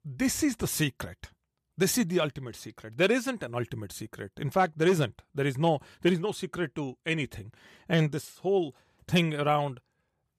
this is the secret this is the ultimate secret there isn't an ultimate secret in fact there isn't there is no there is no secret to anything and this whole thing around